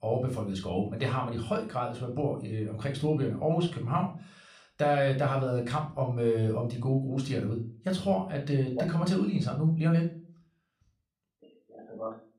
overbefolkede skove. Men det har man i høj grad, hvis man bor øh, omkring Storbyerne Aarhus København. Der, øh, der har været kamp om, øh, om de gode grus, de derude. Jeg tror, at øh, det kommer til at udligne sig nu lige om lidt om det, er så